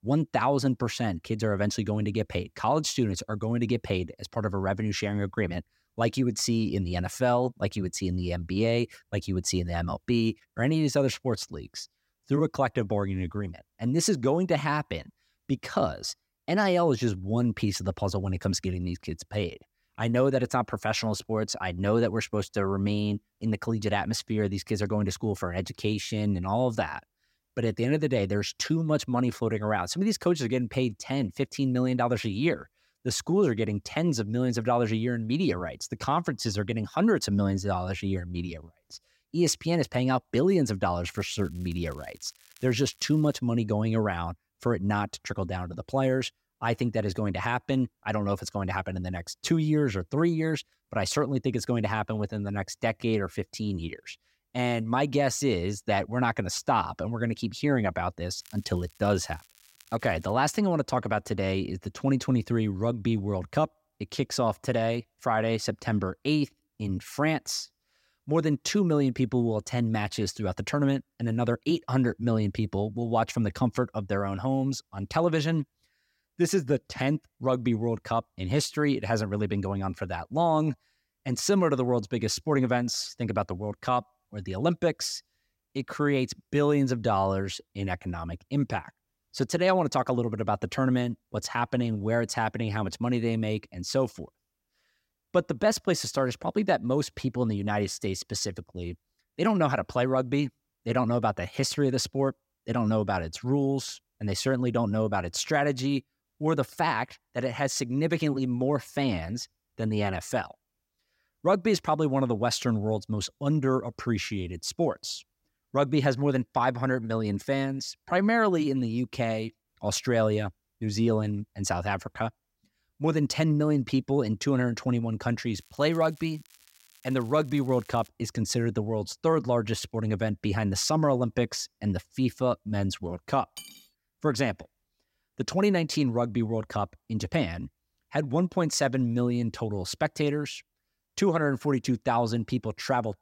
1000% kids are eventually going to get paid college students are going to get paid as part of a revenue sharing agreement like you would see in the nfl like you would see in the mba like you would see in the mlb or any of these other sports leagues through a collective bargaining agreement. And this is going to happen because NIL is just one piece of the puzzle when it comes to getting these kids paid. I know that it's not professional sports. I know that we're supposed to remain in the collegiate atmosphere. These kids are going to school for an education and all of that. But at the end of the day, there's too much money floating around. Some of these coaches are getting paid 10, 15 million dollars a year. The schools are getting tens of millions of dollars a year in media rights. The conferences are getting hundreds of millions of dollars a year in media rights. ESPN is paying out billions of dollars for certain media rights. There's just too much money going around for it not to trickle down to the players. I think that is going to happen. I don't know if it's going to happen in the next two years or three years, but I certainly think it's going to happen within the next decade or 15 years. And my guess is that we're not going to stop and we're going to keep hearing about this until it does happen. Okay, the last thing I want to talk about today is the 2023 Rugby World Cup. It kicks off today, Friday, September 8th in France. More than 2 million people will attend matches throughout the tournament, and another 800 million people will watch from the comfort of their own homes on television. This is the 10th Rugby World Cup in history. It hasn't really been going on for that long. And similar to the world's biggest sporting events, think about the World Cup or the Olympics, it creates billions of dollars in economic impact. So, today I want to talk a little bit about the tournament, what's happening, where it's happening, how much money they make, and so forth. But the best place to start is probably that most people in the United States, specifically, they don't know how to play rugby. They don't know about the history of the sport. They don't know about its rules. And they certainly don't know about its strategy or the fact that it has significantly more fans than the NFL. Rugby is probably one of the Western world's most underappreciated sports. Rugby has more than 500 million fans, primarily in the UK, Australia, New Zealand, and South Africa. More than 10 million people in 221 countries play rugby, and the Rugby World Cup is considered the world's third largest sporting event behind the Summer Olympics and the FIFA Men's World Cup. For example, the 2019 Rugby World Cup in Japan had 1.7 million total spectators. 242,000 people traveled